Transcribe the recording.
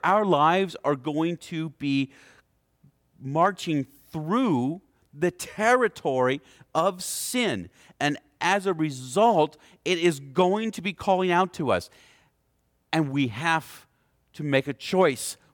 our lives are going to be marching through the territory of sin and as a result it is going to be calling out to us and we have to make a choice